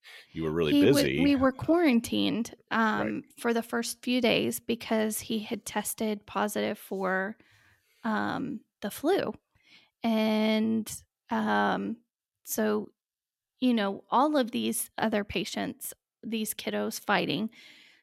you were really he busy was, we were quarantined um right. for the first few days because he had tested positive for um the flu and um so you know all of these other patients these kiddos fighting